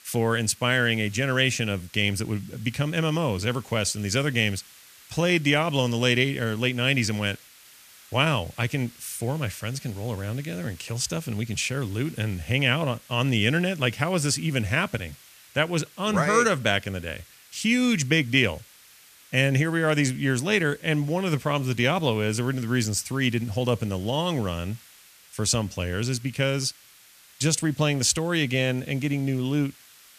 for inspiring a generation of games that would become MMOs, EverQuest, and these other games. Played Diablo in the late eight or late nineties and went. Wow, I can, four of my friends can roll around together and kill stuff and we can share loot and hang out on the internet. Like, how is this even happening? That was unheard right. of back in the day. Huge, big deal. And here we are these years later. And one of the problems with Diablo is, or one of the reasons three didn't hold up in the long run for some players is because just replaying the story again and getting new loot